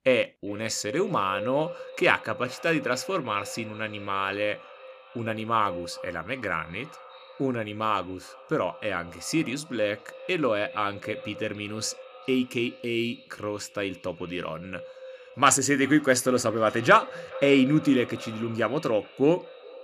È un essere umano che ha capacità di trasformarsi in un animale. Un animagus è la McGrannit, un animagus però è anche Sirius Black, e lo è anche Peter Minus AKA Crosta il Topo di Ron. Ma se siete qui, questo lo sapevate già, è inutile che ci dilunghiamo troppo.